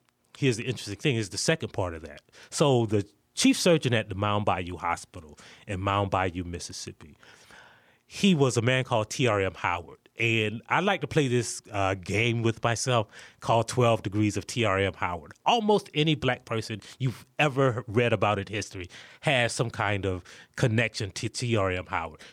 here's the interesting thing: is the second part of that. So, the chief surgeon at the Mound Bayou Hospital in Mound Bayou, Mississippi, he was a man called T.R.M. Howard. And I like to play this uh, game with myself called 12 Degrees of T.R.M. Howard. Almost any black person you've ever read about in history has some kind of connection to T.R.M. Howard.